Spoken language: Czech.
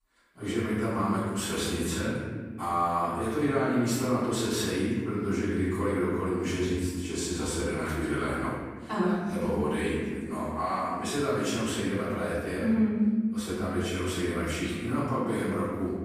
Takže my tam máme kus vesnice a je to ideální místo na to se sejít, protože kdykoliv kdokoliv může říct, že si zase jde na chvíli lehnout. Ano. Nebo odejít. No a my se tam většinou sejdeme v létě. Mm-hmm to se tam většinou sejdeme všichni, no a pak během roku